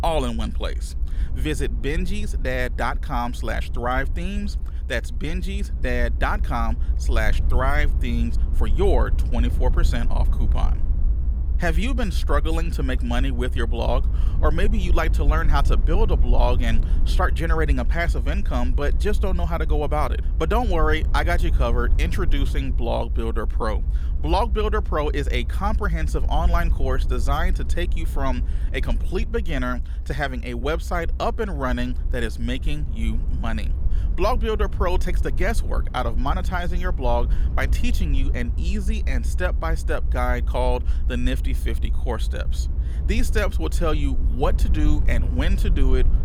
All in one place. Visit Benji's dad.com slash thrive themes. That's Benji's dad.com slash thrive themes for your 24% off coupon. Have you been struggling to make money with your blog? Or maybe you'd like to learn how to build a blog and start generating a passive income, but just don't know how to go about it. But don't worry, I got you covered. Introducing Blog Builder Pro. Blog Builder Pro is a comprehensive online course designed to take you from a complete beginner to having a website up and running that is making you money. BlogBuilder Pro takes the guesswork out of monetizing your blog by teaching you an easy and step-by-step guide called the Nifty 50 core steps. These steps will tell you what to do and when to do it